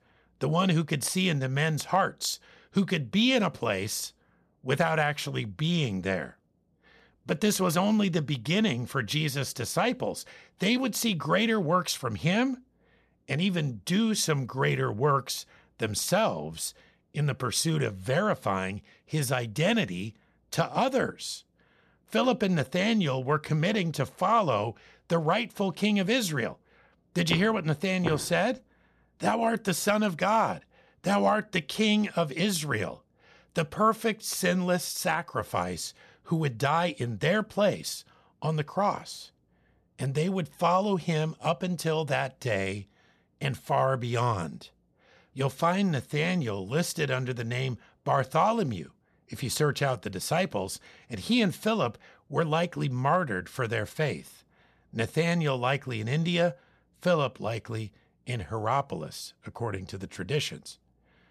the one who could see in the men's hearts who could be in a place without actually being there but this was only the beginning for jesus disciples they would see greater works from him and even do some greater works themselves in the pursuit of verifying his identity to others Philip and Nathanael were committing to follow the rightful king of Israel. Did you hear what Nathanael said? Thou art the son of God. Thou art the king of Israel, the perfect sinless sacrifice who would die in their place on the cross. And they would follow him up until that day and far beyond. You'll find Nathanael listed under the name Bartholomew. If you search out the disciples, and he and Philip were likely martyred for their faith. Nathaniel likely in India, Philip likely in Hierapolis, according to the traditions.